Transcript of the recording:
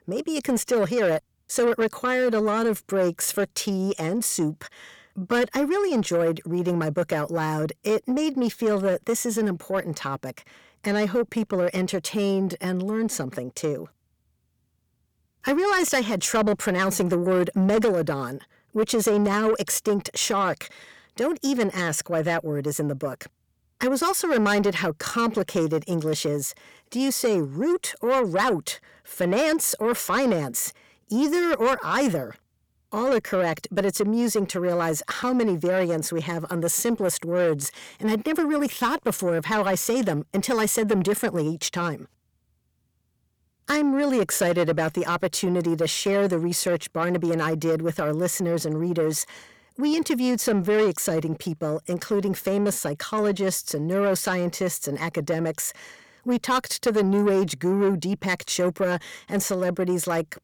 Maybe you can still hear it, so it required a lot of breaks for tea and soup. But I really enjoyed reading my book out loud. It made me feel that this is an important topic, and I hope people are entertained and learn something too. I realized I had trouble pronouncing the word megalodon, which is a now extinct shark. Don't even ask why that word is in the book. I was also reminded how complicated English is. Do you say root or route, finance or finance, either or either? All are correct, but it's amusing to realize how many variants we have on the simplest words, and I'd never really thought before of how I say them until I said them differently each time. I'm really excited about the opportunity to share the research Barnaby and I did with our listeners and readers. We interviewed some very exciting people, including famous psychologists and neuroscientists and academics. We talked to the New Age guru Deepak Chopra and celebrities like